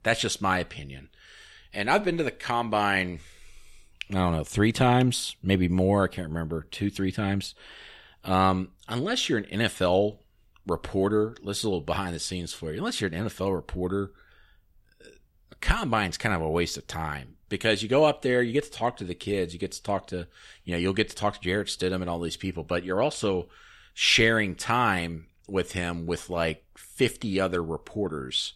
That's just my opinion. And I've been to the combine. I don't know, three times, maybe more. I can't remember. Two, three times. Um, unless you're an NFL reporter, this is a little behind the scenes for you. Unless you're an NFL reporter, a combine is kind of a waste of time because you go up there, you get to talk to the kids, you get to talk to, you know, you'll get to talk to Jared Stidham and all these people, but you're also sharing time with him with like 50 other reporters